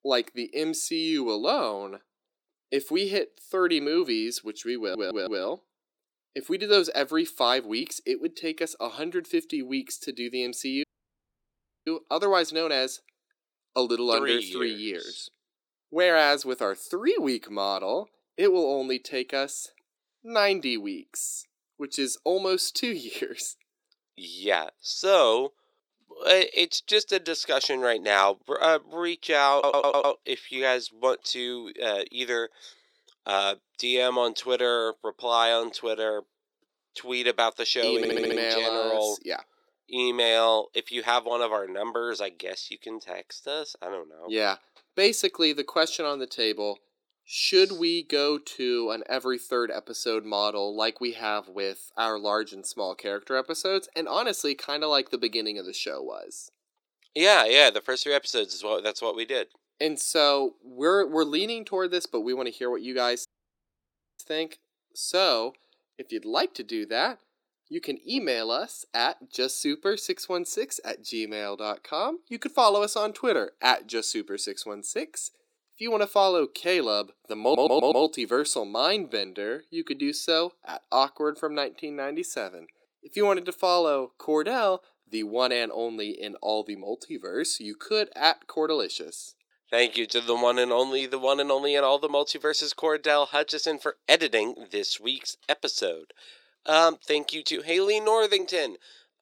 like the MCU alone, if we hit 30 movies, which we will, if we do those every 5 weeks, it would take us 150 weeks to do the MCU, otherwise known as a little three under 3 years. years whereas with our three-week model it will only take us 90 weeks which is almost two years yeah so it's just a discussion right now uh, reach out if you guys want to uh, either uh, dm on twitter reply on twitter tweet about the show email in general us. yeah email if you have one of our numbers i guess you can text us i don't know yeah Basically, the question on the table should we go to an every third episode model like we have with our large and small character episodes? And honestly, kind of like the beginning of the show was. Yeah, yeah, the first three episodes is what that's what we did. And so we're we're leaning toward this, but we want to hear what you guys think. So if you'd like to do that, you can email us at justsuper616 at gmail.com. You could follow us on Twitter at justsuper616. If you want to follow Caleb, the multiversal mind vendor, you could do so at awkward from 1997. If you wanted to follow Cordell, the one and only in all the multiverse, you could at cordelicious. Thank you to the one and only, the one and only in all the multiverses, Cordell Hutchison, for editing this week's episode. Um, thank you to Haley Northington.